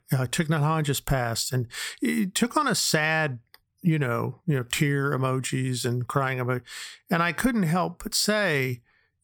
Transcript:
Uh, took just passed, and it took on a sad, you know, you know, tear emojis and crying emoji, and I couldn't help but say,